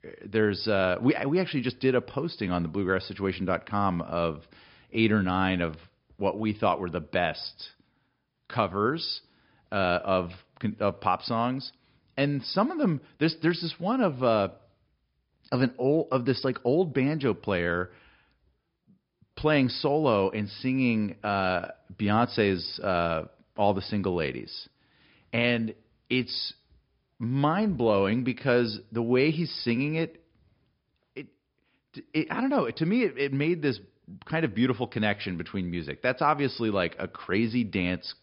there's uh, we we actually just did a posting on the bluegrass of eight or nine of what we thought were the best covers uh, of of pop songs and some of them there's there's this one of uh of an old of this like old banjo player playing solo and singing uh, Beyonce's uh, all the single ladies and it's mind blowing because the way he's singing it it, it i don't know it, to me it, it made this kind of beautiful connection between music that's obviously like a crazy dance